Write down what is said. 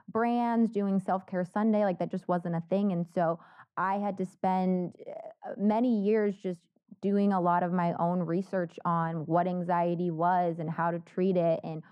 brands doing self care Sunday like that. Just wasn't a thing, and so I had to spend many years just. Doing a lot of my own research on what anxiety was and how to treat it and